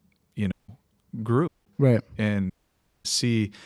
you know, grew. Right. And see